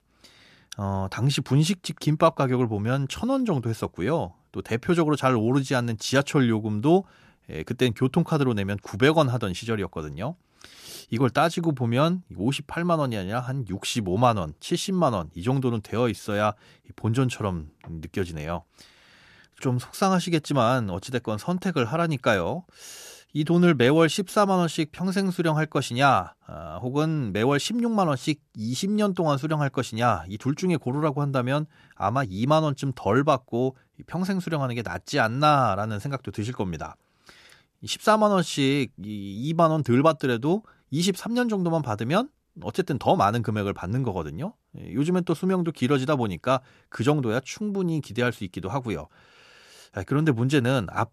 어, 당시 분식집 김밥 가격을 보면 1천원 정도 했었고요 또 대표적으로 잘 오르지 않는 지하철 요금도 예, 그땐 교통카드로 내면 900원 하던 시절이었거든요 이걸 따지고 보면, 58만원이 아니라 한 65만원, 70만원, 이 정도는 되어 있어야 본전처럼 느껴지네요. 좀 속상하시겠지만, 어찌됐건 선택을 하라니까요. 이 돈을 매월 14만원씩 평생 수령할 것이냐, 아, 혹은 매월 16만원씩 20년 동안 수령할 것이냐, 이둘 중에 고르라고 한다면, 아마 2만원쯤 덜 받고 평생 수령하는 게 낫지 않나라는 생각도 드실 겁니다. 14만원씩 2만원 덜 받더라도 23년 정도만 받으면 어쨌든 더 많은 금액을 받는 거거든요. 요즘엔 또 수명도 길어지다 보니까 그 정도야 충분히 기대할 수 있기도 하고요. 그런데 문제는